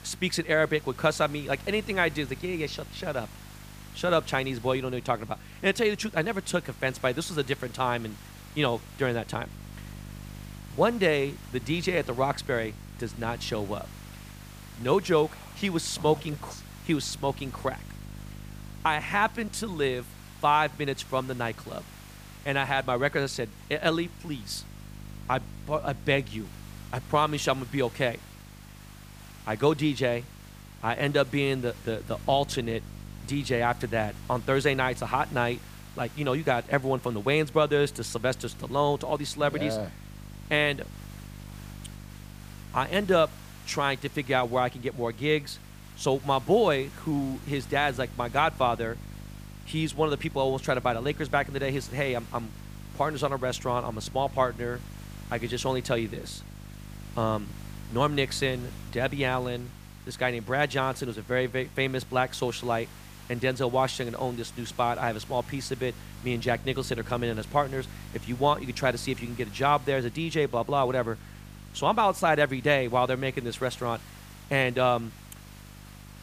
speaks in Arabic, would cuss at me. Like anything I do, did, like, yeah, yeah, shut shut up. Shut up, Chinese boy. You don't know what you're talking about. And to tell you the truth, I never took offense by this was a different time and you know, during that time. One day, the DJ at the Roxbury does not show up. No joke, he was smoking, oh he was smoking crack. I happened to live five minutes from the nightclub, and I had my record. I said, Ellie, please, I, I beg you. I promise you, I'm gonna be okay. I go DJ. I end up being the, the, the alternate DJ after that on Thursday nights, a hot night. Like, you know, you got everyone from the Wayne's Brothers to Sylvester Stallone to all these celebrities. Yeah. And I end up trying to figure out where I can get more gigs. So my boy, who his dad's like my godfather, he's one of the people I almost try to buy the Lakers back in the day. He said, Hey, I'm I'm partners on a restaurant, I'm a small partner. I could just only tell you this. Um, Norm Nixon, Debbie Allen, this guy named Brad Johnson, who's a very, very famous black socialite, and Denzel Washington owned this new spot. I have a small piece of it. Me and Jack Nicholson are coming in as partners. If you want, you can try to see if you can get a job there as a DJ. Blah blah, whatever. So I'm outside every day while they're making this restaurant. And um,